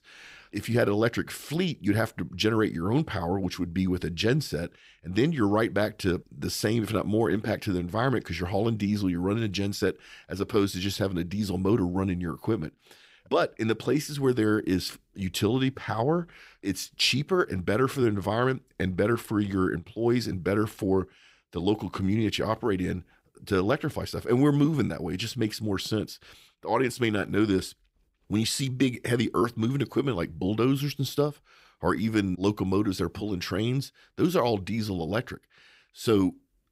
if you had an electric fleet, you'd have to generate your own power, which would be with a genset. And then you're right back to the same, if not more, impact to the environment because you're hauling diesel, you're running a genset, as opposed to just having a diesel motor running your equipment. But in the places where there is utility power, it's cheaper and better for the environment and better for your employees and better for the local community that you operate in to electrify stuff. And we're moving that way. It just makes more sense. The audience may not know this. When you see big, heavy earth moving equipment like bulldozers and stuff, or even locomotives that are pulling trains, those are all diesel electric. So